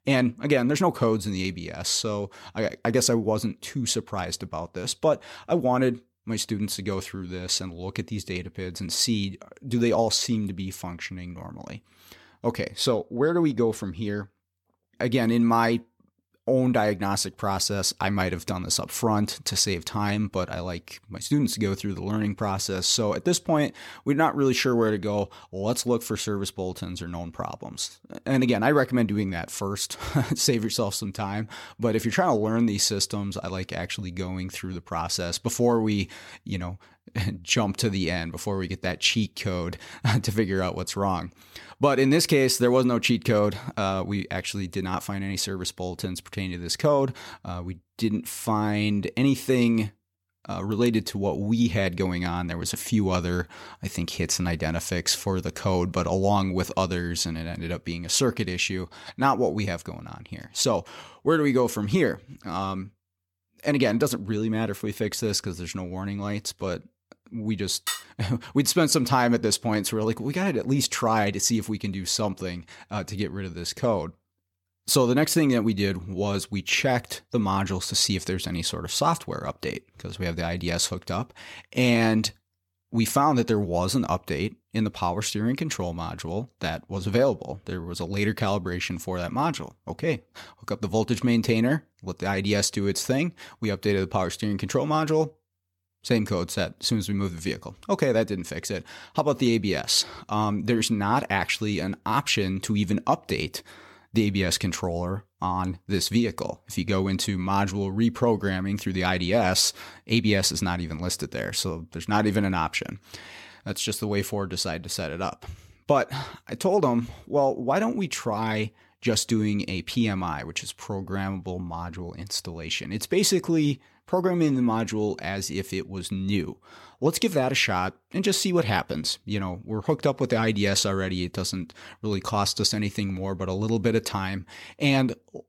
And again, there's no codes in the ABS. So I, I guess I wasn't too surprised about this, but I wanted my students to go through this and look at these data PIDs and see do they all seem to be functioning normally? Okay, so where do we go from here? Again, in my own diagnostic process. I might have done this upfront to save time, but I like my students to go through the learning process. So at this point, we're not really sure where to go. Well, let's look for service bulletins or known problems. And again, I recommend doing that first. save yourself some time. But if you're trying to learn these systems, I like actually going through the process before we, you know, and jump to the end before we get that cheat code to figure out what's wrong. But in this case, there was no cheat code. Uh, we actually did not find any service bulletins pertaining to this code. Uh, we didn't find anything uh, related to what we had going on. There was a few other, I think, hits and identifics for the code, but along with others, and it ended up being a circuit issue, not what we have going on here. So where do we go from here? Um, and again, it doesn't really matter if we fix this because there's no warning lights, but we just we'd spent some time at this point so we're like well, we got to at least try to see if we can do something uh, to get rid of this code so the next thing that we did was we checked the modules to see if there's any sort of software update because we have the ids hooked up and we found that there was an update in the power steering control module that was available there was a later calibration for that module okay hook up the voltage maintainer let the ids do its thing we updated the power steering control module same code set as soon as we move the vehicle okay that didn't fix it how about the abs um, there's not actually an option to even update the abs controller on this vehicle if you go into module reprogramming through the ids abs is not even listed there so there's not even an option that's just the way ford decided to set it up but i told them well why don't we try just doing a PMI, which is programmable module installation. It's basically programming the module as if it was new. Let's give that a shot and just see what happens. You know, we're hooked up with the IDS already. It doesn't really cost us anything more but a little bit of time. And